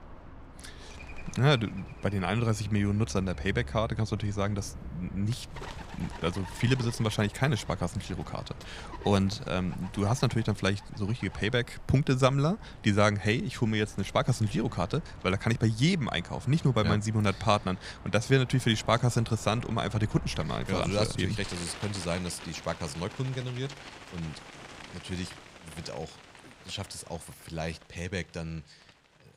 Ja, du, bei den 31 Millionen Nutzern der Payback-Karte kannst du natürlich sagen, dass nicht, also viele besitzen wahrscheinlich keine Sparkassen-Girokarte. Und ähm, du hast natürlich dann vielleicht so richtige Payback-Punktesammler, die sagen: Hey, ich hole mir jetzt eine Sparkassen-Girokarte, weil da kann ich bei jedem Einkaufen, nicht nur bei ja. meinen 700 Partnern. Und das wäre natürlich für die Sparkasse interessant, um einfach die Kundenstamm einfach Ja, also, Du hast eben. natürlich recht. Also es könnte sein, dass die Sparkasse Neukunden generiert und natürlich wird auch schafft es auch vielleicht Payback dann